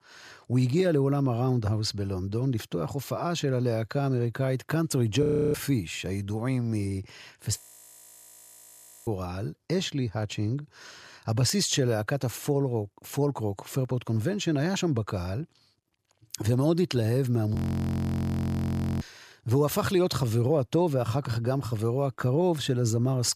הוא הגיע לעולם הראונד האוס בלונדון, לפתוח הופעה של הלהקה האמריקאית country Joe the fish, הידועים מפסטיבל הגורל, אשלי האצ'ינג, הבסיס של להקת רוק, רוק פרפורט קונבנשן היה שם בקהל ומאוד התלהב מהמוזיקאי והוא הפך להיות חברו הטוב ואחר כך גם חברו הקרוב של הזמר